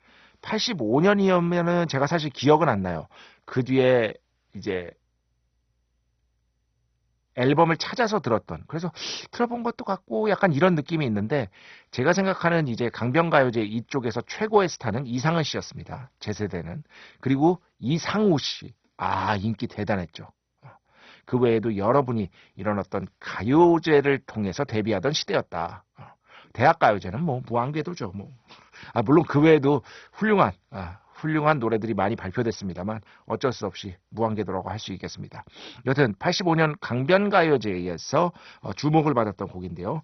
85년이었면은 제가 사실 기억은 안 나요 그 뒤에 이제 앨범을 찾아서 들었던 그래서 들어본 것도 같고 약간 이런 느낌이 있는데 제가 생각하는 이제 강변 가요제 이쪽에서 최고의 스타는 이상은 씨였습니다 제 세대는 그리고 이상우 씨아 인기 대단했죠 그 외에도 여러분이 이런 어떤 가요제를 통해서 데뷔하던 시대였다 대학 가요제는 뭐 무한궤도죠 뭐 아, 물론 그 외에도 훌륭한. 아, 훌륭한 노래들이 많이 발표됐습니다만 어쩔 수 없이 무한계도라고 할수 있겠습니다. 여튼, 85년 강변가요제에서 주목을 받았던 곡인데요.